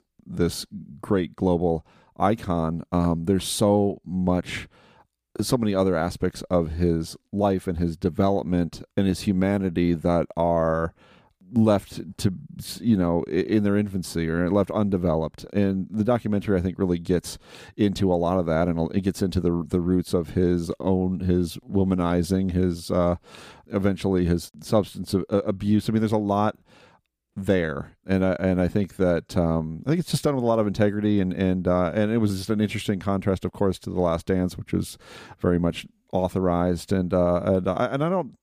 this great global icon, um, there's so much, so many other aspects of his life and his development and his humanity that are left to you know in their infancy or left undeveloped and the documentary i think really gets into a lot of that and it gets into the the roots of his own his womanizing his uh eventually his substance abuse i mean there's a lot there and I, and i think that um, i think it's just done with a lot of integrity and and uh and it was just an interesting contrast of course to the last dance which was very much authorized and uh, and, I, and i don't